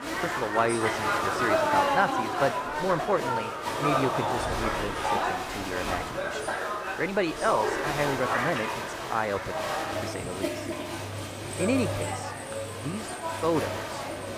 first of all, why are you listening to a series about Nazis? But more importantly, maybe you can just leave the searching to your imagination. For anybody else, I highly recommend it. It's eye opening, to say the least. In any case, these photos